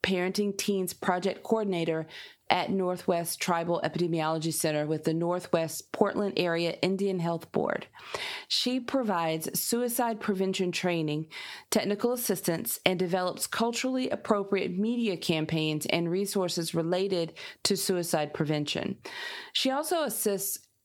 parenting teens project coordinator at northwest tribal epidemiology center with the northwest portland area indian health board. she provides suicide prevention training, technical assistance and develops culturally appropriate media campaigns and resources related to suicide prevention. She also assists